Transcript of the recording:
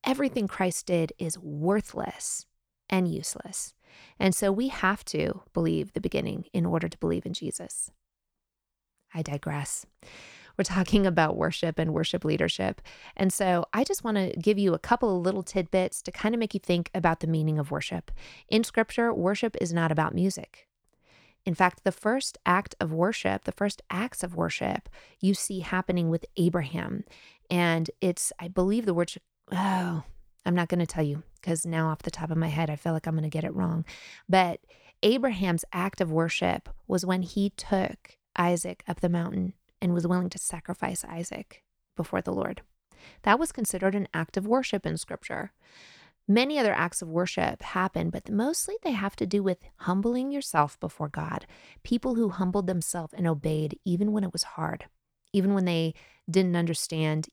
everything Christ did is worthless and useless. And so we have to believe the beginning in order to believe in Jesus. I digress. We're talking about worship and worship leadership. And so I just want to give you a couple of little tidbits to kind of make you think about the meaning of worship. In scripture, worship is not about music. In fact, the first act of worship, the first acts of worship you see happening with Abraham, and it's, I believe, the word, oh, I'm not going to tell you. Because now off the top of my head, I feel like I'm gonna get it wrong. But Abraham's act of worship was when he took Isaac up the mountain and was willing to sacrifice Isaac before the Lord. That was considered an act of worship in scripture. Many other acts of worship happened, but mostly they have to do with humbling yourself before God. People who humbled themselves and obeyed even when it was hard, even when they didn't understand,